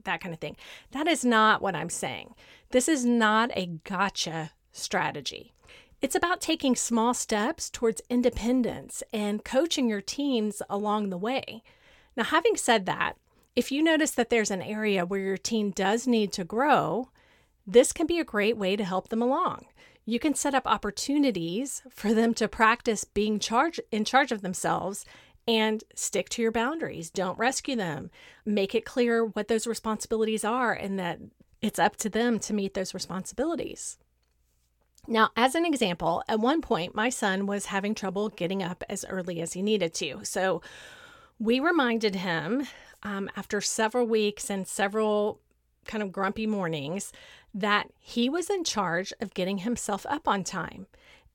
that kind of thing. That is not what I'm saying. This is not a gotcha strategy. It's about taking small steps towards independence and coaching your teens along the way. Now, having said that, if you notice that there's an area where your teen does need to grow, this can be a great way to help them along. You can set up opportunities for them to practice being charge, in charge of themselves and stick to your boundaries. Don't rescue them. Make it clear what those responsibilities are and that it's up to them to meet those responsibilities. Now, as an example, at one point, my son was having trouble getting up as early as he needed to. So we reminded him um, after several weeks and several kind of grumpy mornings that he was in charge of getting himself up on time